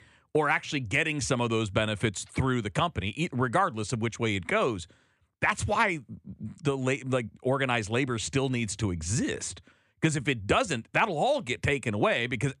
Or actually getting some of those benefits through the company, regardless of which way it goes. That's why the la- like organized labor still needs to exist. Because if it doesn't, that'll all get taken away because